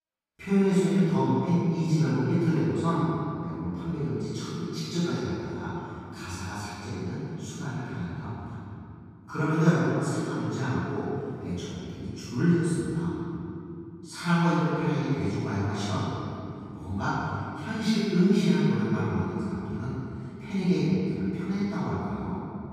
표현의 수위를더 높인 이집앨범 미틀레고선. 앨범 판매금지 처분 직전까지 갔다가 가사가 삭제되는 순환을 당하기도 합니다 그럼에도 앨범은 사그라들지 않았고 애청곡들이 줄을 이었습니다 사랑과 이별 타령의 대중가요가 싫었던 뭔가 현실을 응시하는 노랫말을 원했던 사람들은 패닉의 곡들을 편애했다고 할까요?